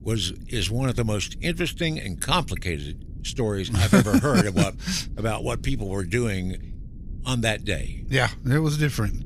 was is one of the most interesting and complicated stories i've ever heard about about what people were doing on that day yeah it was different